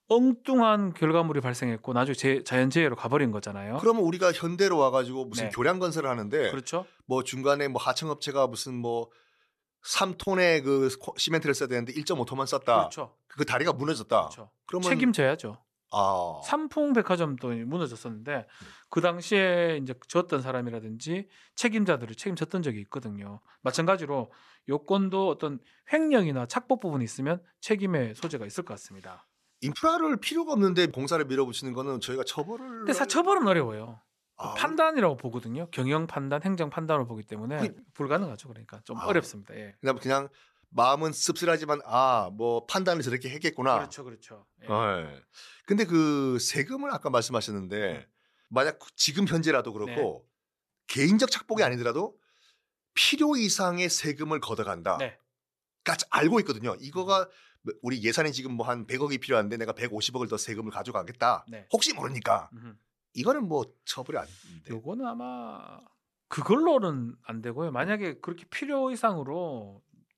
엉뚱한 결과물이 발생했고 나중에 제, 자연재해로 가버린 거잖아요. 그러면 우리가 현대로 와가지고 무슨 네. 교량 건설을 하는데. 그렇죠? 뭐 중간에 뭐 하청업체가 무슨 뭐 3톤의 그 시멘트를 써야 되는데 1.5톤만 썼다그 그렇죠. 다리가 무너졌다. 그럼 그렇죠. 그러면... 책임져야죠. 아... 삼풍 백화점도 무너졌었는데 음. 그 당시에 이제 졌던 사람이라든지 책임자들을 책임졌던 적이 있거든요. 마찬가지로 요건도 어떤 횡령이나 착복 부분이 있으면 책임의 소재가 있을 것 같습니다. 인프라를 필요가 없는데 공사를 밀어붙이는 거는 저희가 처벌을. 근데 사 할... 처벌은 어려워요. 판단이라고 아, 보거든요 경영 판단, 행정 판단으로 보기 때문에 그, 불가능하죠 그러니까 좀 아, 어렵습니다. 예. 그냥 그냥 마음은 씁쓸하지만 아뭐 판단을 저렇게 했겠구나. 그렇죠, 그렇죠. 그런데 예, 네. 네. 그 세금을 아까 말씀하셨는데 네. 만약 지금 현재라도 그렇고 네. 개인적 착복이 아니더라도 필요 이상의 세금을 걷어간다 같이 네. 알고 있거든요. 이거가 우리 예산이 지금 뭐한 100억이 필요한데 내가 150억을 더 세금을 가져가겠다. 네. 혹시 모르니까. 으흠. 이거는 뭐~ 처벌이 안 돼요 요거는 아마 그걸로는 안 되고요 만약에 그렇게 필요 이상으로